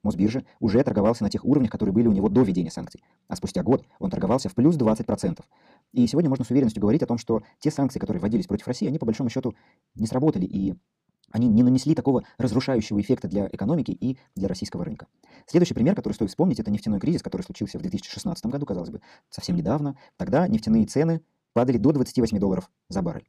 Мосбиржи уже торговался на тех уровнях, которые были у него до введения санкций. А спустя год он торговался в плюс 20%. И сегодня можно с уверенностью говорить о том, что те санкции, которые вводились против России, они по большому счету не сработали и они не нанесли такого разрушающего эффекта для экономики и для российского рынка. Следующий пример, который стоит вспомнить, это нефтяной кризис, который случился в 2016 году, казалось бы, совсем недавно. Тогда нефтяные цены падали до 28 долларов за баррель.